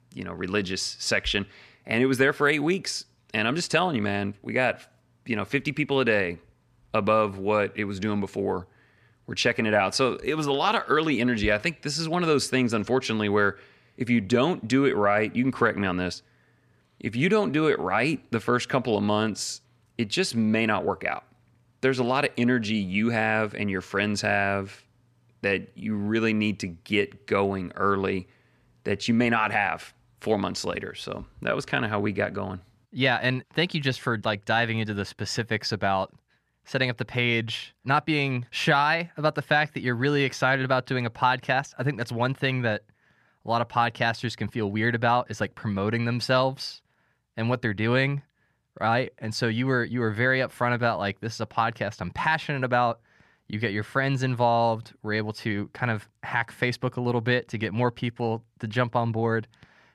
you know, religious section. And it was there for eight weeks. And I'm just telling you, man, we got, you know, 50 people a day. Above what it was doing before. We're checking it out. So it was a lot of early energy. I think this is one of those things, unfortunately, where if you don't do it right, you can correct me on this. If you don't do it right the first couple of months, it just may not work out. There's a lot of energy you have and your friends have that you really need to get going early that you may not have four months later. So that was kind of how we got going. Yeah. And thank you just for like diving into the specifics about setting up the page not being shy about the fact that you're really excited about doing a podcast i think that's one thing that a lot of podcasters can feel weird about is like promoting themselves and what they're doing right and so you were you were very upfront about like this is a podcast i'm passionate about you get your friends involved we're able to kind of hack facebook a little bit to get more people to jump on board